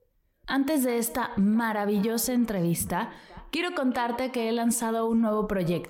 Antes de esta maravillosa entrevista, quiero contarte que he lanzado un nuevo